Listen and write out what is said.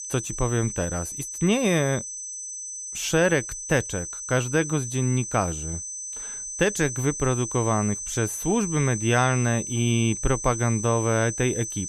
co ci powiem teraz? Istnieje szereg teczek każdego z dziennikarzy, wyprodukowanych przez służby medialne i propagandowe tej